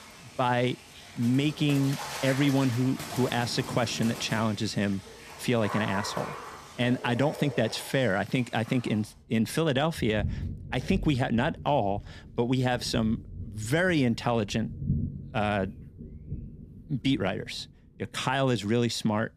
by making Everyone who, who asks a question that challenges him feel like an asshole. And I don't think that's fair. I think, I think in in Philadelphia, I think we have not all, but we have some very intelligent uh, beat writers. You know, Kyle is really smart.